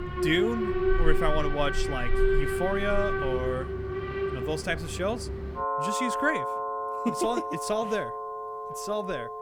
dune or if i want to watch like euphoria or you know those types of shows just use crave it's all it's all there it's all there